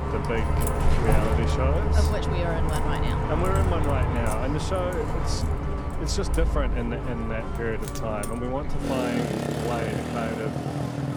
the big reality shows of which we are in one right now and we're in one right now and the show it's it's just different in the, in that period of time and we want to find a way to kind of